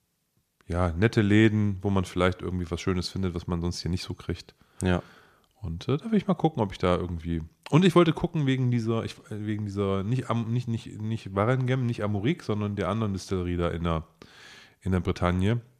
ja, nette Läden, wo man vielleicht irgendwie was Schönes findet, was man sonst hier nicht so kriegt. Ja. Und äh, da will ich mal gucken, ob ich da irgendwie. Und ich wollte gucken wegen dieser, ich, wegen dieser nicht am, nicht nicht nicht nicht, nicht Amorik, sondern der anderen Distillerie da in der in der Bretagne